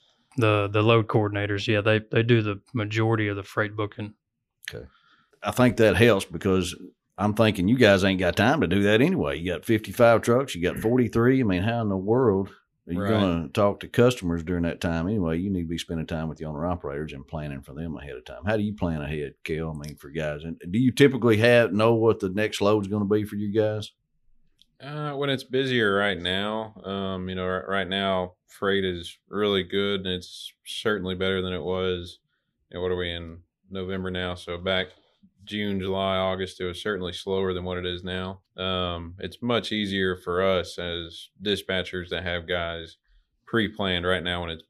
the load coordinators yeah they they do the majority of the freight booking okay, I think that helps because I'm thinking you guys ain't got time to do that anyway you got fifty five trucks you got forty three I mean how in the world? You're right. going to talk to customers during that time anyway. You need to be spending time with the owner operators and planning for them ahead of time. How do you plan ahead, Kel? I mean, for guys, and do you typically have know what the next load is going to be for you guys? Uh, when it's busier right now, um, you know, right now, freight is really good and it's certainly better than it was. And you know, what are we in? November now? So back. June, July, August it was certainly slower than what it is now. Um it's much easier for us as dispatchers to have guys pre-planned right now when it's